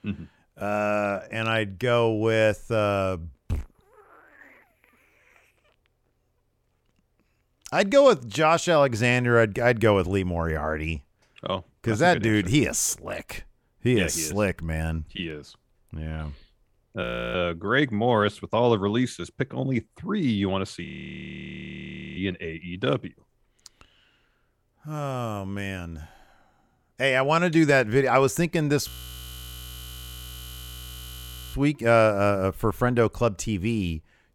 Mm-hmm. Uh, and I'd go with. Uh, I'd go with Josh Alexander. I'd, I'd go with Lee Moriarty. Oh, because that dude, answer. he is slick. He is yeah, he slick, is. man. He is. Yeah. Uh, Greg Morris, with all the releases, pick only three you want to see in AEW. Oh, man. Hey, I want to do that video. I was thinking this week uh, uh, for Friendo Club TV,